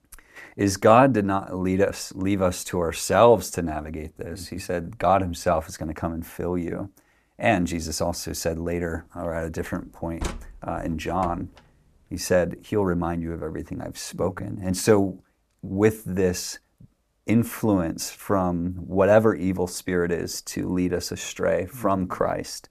is God did not lead us, leave us to ourselves to navigate this. He said, God himself is going to come and fill you. And Jesus also said later or at a different point uh, in John, he said he'll remind you of everything i've spoken and so with this influence from whatever evil spirit is to lead us astray from christ